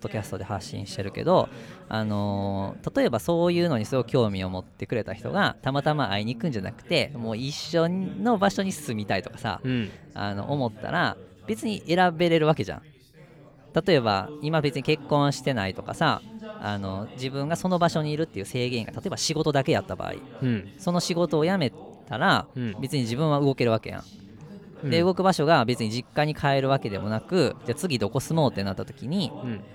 キャストで発信してるけど、あのー、例えばそういうのにすごい興味を持ってくれた人がたまたま会いに行くんじゃなくてもう一緒の場所に住みたいとかさ、うん、あの思ったら別に選べれるわけじゃん。例えば今別に結婚してないとかさ、あのー、自分がその場所にいるっていう制限が例えば仕事だけやった場合、うん、その仕事をやめたら、うん、別に自分は動けるわけやん。で動く場所が別に実家に帰るわけでもなく、うん、じゃ次どこ住もうってなった時に